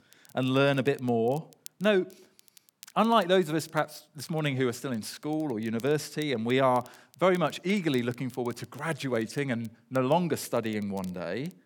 and learn a bit more. No, unlike those of us perhaps this morning who are still in school or university and we are very much eagerly looking forward to graduating and no longer studying one day,